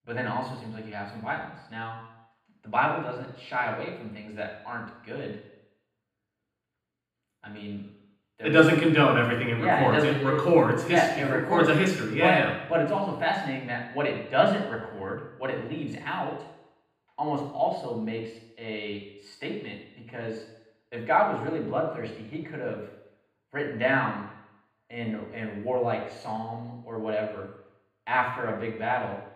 but then it also seems like you have some violence now the bible doesn't shy away from things that aren't good I mean there's, it doesn't condone everything it records. Yeah, it, it, it records it, yeah, it, it records. records a history. Yeah, but, but it's also fascinating that what it doesn't record, what it leaves out, almost also makes a statement. Because if God was really bloodthirsty, He could have written down in in warlike psalm or whatever after a big battle